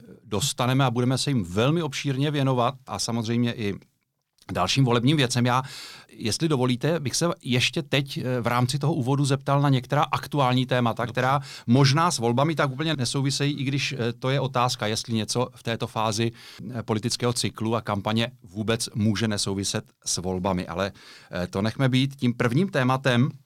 dostaneme a budeme se jim velmi obšírně věnovat a samozřejmě i Dalším volebním věcem já, jestli dovolíte, bych se ještě teď v rámci toho úvodu zeptal na některá aktuální témata, která možná s volbami tak úplně nesouvisejí, i když to je otázka, jestli něco v této fázi politického cyklu a kampaně vůbec může nesouviset s volbami. Ale to nechme být tím prvním tématem